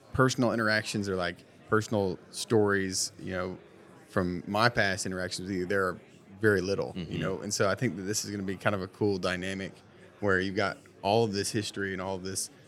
personal interactions or like personal stories you know from my past interactions with you there are very little mm-hmm. you know and so i think that this is going to be kind of a cool dynamic where you've got all of this history and all of this